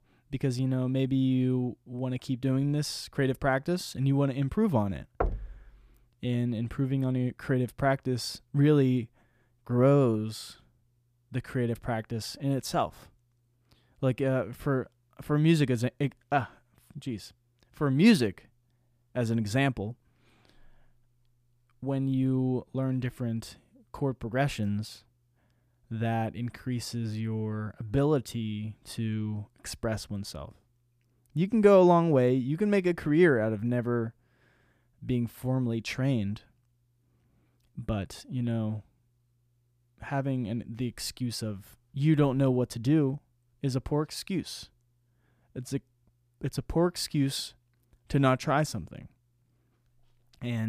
because you know maybe you want to keep doing this creative practice and you want to improve on it and improving on your creative practice really grows the creative practice in itself like uh for for music as a uh, geez for music as an example when you learn different chord progressions that increases your ability to express oneself. You can go a long way. You can make a career out of never being formally trained. But, you know, having an the excuse of you don't know what to do is a poor excuse. It's a it's a poor excuse to not try something.